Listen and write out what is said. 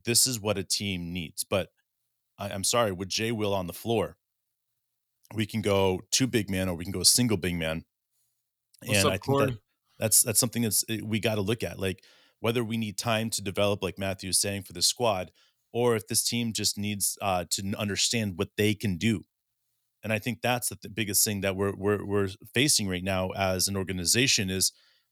this is what a team needs. But I, I'm sorry, with Jay Will on the floor, we can go two big man or we can go a single big man. What's and up, I think that, that's that's something that's we gotta look at. Like whether we need time to develop, like Matthew is saying, for the squad, or if this team just needs uh, to understand what they can do. And I think that's the biggest thing that we're, we're we're facing right now as an organization is,